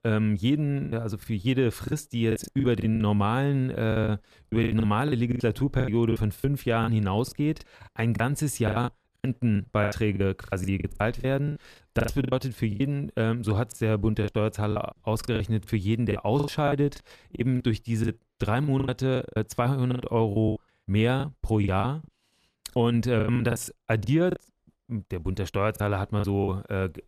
jeden also für jede Frist, die jetzt über den normalen äh, über die normale Legislaturperiode von fünf Jahren hinausgeht, ein ganzes Jahr Rentenbeiträge quasi geteilt werden. Das bedeutet für jeden, ähm, so hat es der Bund der Steuerzahler ausgerechnet, für jeden, der ausscheidet, eben durch diese drei Monate äh, 200 Euro mehr pro Jahr. Und äh, wenn man das addiert. Der Bund der Steuerzahler hat mal so äh,